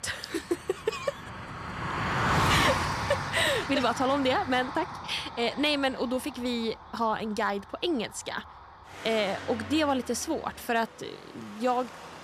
Vill bara tala om det, men tack. Eh, nej men, och då fick vi ha en guide på engelska. Eh, och Det var lite svårt, för att jag,